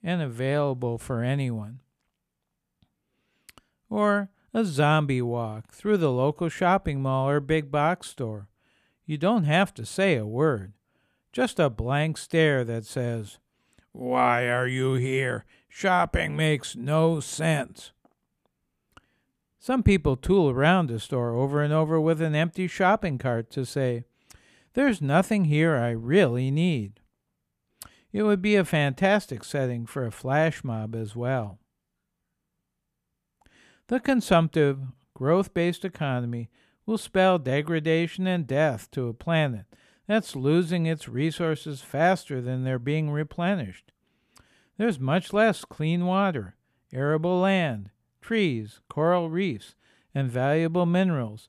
and available for anyone. Or a zombie walk through the local shopping mall or big box store. You don't have to say a word, just a blank stare that says, Why are you here? Shopping makes no sense. Some people tool around a store over and over with an empty shopping cart to say, there's nothing here I really need. It would be a fantastic setting for a flash mob as well. The consumptive, growth-based economy will spell degradation and death to a planet that's losing its resources faster than they're being replenished. There's much less clean water, arable land, trees, coral reefs, and valuable minerals.